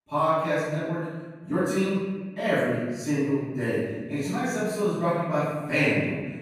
Podcast Network. Your team every single day. And tonight's episode is brought to you by FanDuel,